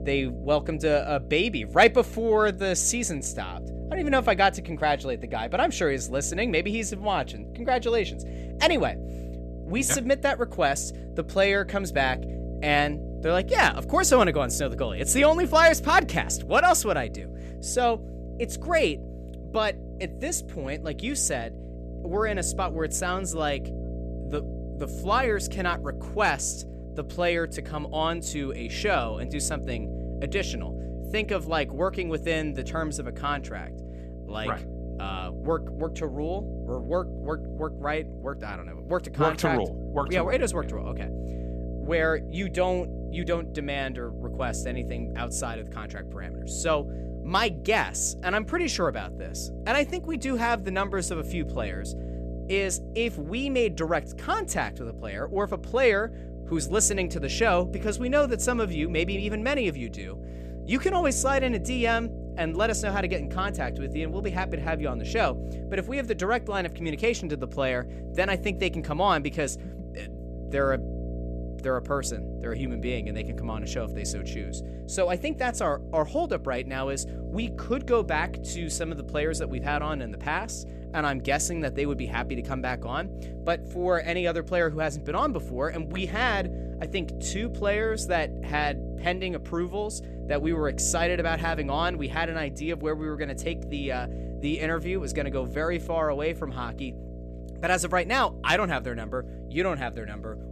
they welcomed a, a baby right before the season stopped i don't even know if i got to congratulate the guy but i'm sure he's listening maybe he's watching congratulations anyway we no. submit that request the player comes back and they're like, yeah, of course I want to go on Snow the goalie. It's the only Flyers podcast. What else would I do? So it's great, but at this point, like you said, we're in a spot where it sounds like the the Flyers cannot request the player to come on to a show and do something additional. Think of like working within the terms of a contract, like right. uh work work to rule or work work work right. Worked I don't know. Work to contract. Work to rule. Work to yeah, rule. Where it is work yeah. to rule. Okay, where you don't. You don't demand or request anything outside of the contract parameters. So, my guess, and I'm pretty sure about this, and I think we do have the numbers of a few players, is if we made direct contact with a player, or if a player who's listening to the show, because we know that some of you, maybe even many of you, do, you can always slide in a DM and let us know how to get in contact with you, and we'll be happy to have you on the show. But if we have the direct line of communication to the player, then I think they can come on because they're a they're a person. They're a human being, and they can come on a show if they so choose. So I think that's our our holdup right now is we could go back to some of the players that we've had on in the past, and I'm guessing that they would be happy to come back on. But for any other player who hasn't been on before, and we had I think two players that had pending approvals that we were excited about having on. We had an idea of where we were going to take the uh, the interview. It was going to go very far away from hockey. But as of right now, I don't have their number. You don't have their number.